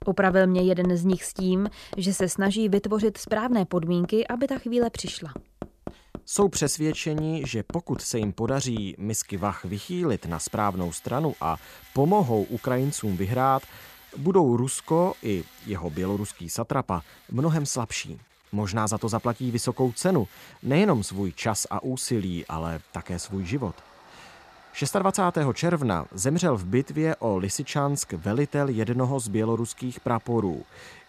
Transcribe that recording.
Opravil mě jeden z nich s tím, že se snaží vytvořit správné podmínky, aby ta chvíle přišla. Jsou přesvědčeni, že pokud se jim podaří misky Vach vychýlit na správnou stranu a pomohou Ukrajincům vyhrát, budou Rusko i jeho běloruský satrapa mnohem slabší. Možná za to zaplatí vysokou cenu, nejenom svůj čas a úsilí, ale také svůj život. 26. června zemřel v bitvě o Lisičansk velitel jednoho z běloruských praporů.